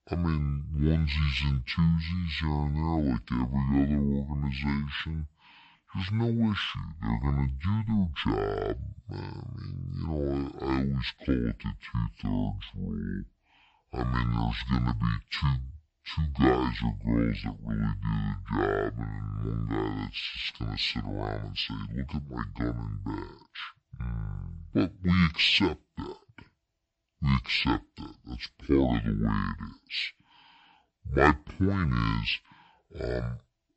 I mean, onesies and twosies here and there, like every other organization, there's no issue. They're going to do their job. I mean, you know, I, I always call it the two thirds rule. I mean, there's going to be two two guys or girls that really do the job, and then one guy that's just going to sit around and say, "Look at my gun and badge." Mm. But we accept that. We accept that. That's part of the way it is. My point is, um,